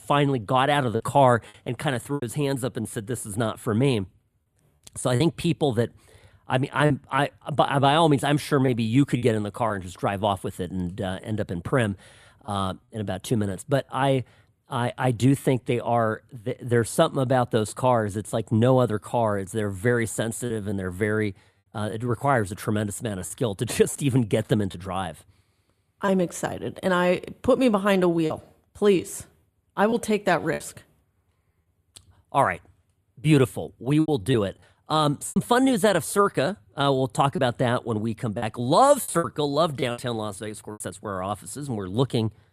finally got out of the car and kind of threw his hands up and said this is not for me so i think people that i mean i'm i by, by all means i'm sure maybe you could get in the car and just drive off with it and uh, end up in prim uh, in about two minutes but i i, I do think they are th- there's something about those cars it's like no other cars they're very sensitive and they're very uh, it requires a tremendous amount of skill to just even get them into drive I'm excited and I put me behind a wheel, please. I will take that risk. All right, beautiful. We will do it. Um, some fun news out of Circa. Uh, we'll talk about that when we come back. Love Circa, love downtown Las Vegas. Of course, that's where our office is. And we're looking